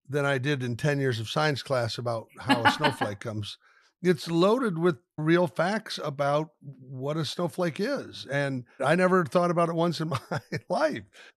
than I did in 10 years of science class about how a snowflake comes. It's loaded with real facts about what a snowflake is. And I never thought about it once in my life,